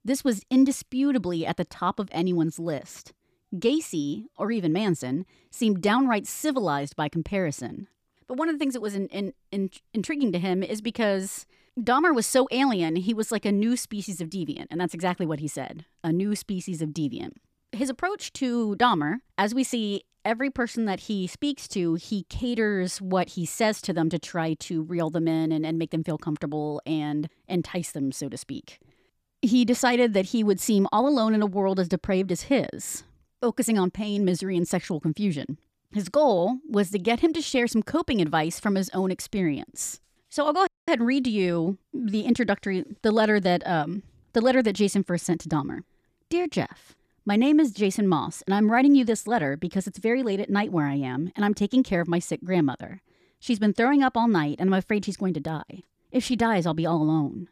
this was indisputably at the top of anyone's list. Gacy, or even Manson, seemed downright civilized by comparison. But one of the things that was in, in, in, intriguing to him is because Dahmer was so alien, he was like a new species of deviant. And that's exactly what he said a new species of deviant his approach to dahmer as we see every person that he speaks to he caters what he says to them to try to reel them in and, and make them feel comfortable and entice them so to speak he decided that he would seem all alone in a world as depraved as his focusing on pain misery and sexual confusion his goal was to get him to share some coping advice from his own experience so i'll go ahead and read to you the introductory the letter that um the letter that jason first sent to dahmer dear jeff my name is Jason Moss, and I'm writing you this letter because it's very late at night where I am, and I'm taking care of my sick grandmother. She's been throwing up all night, and I'm afraid she's going to die. If she dies, I'll be all alone.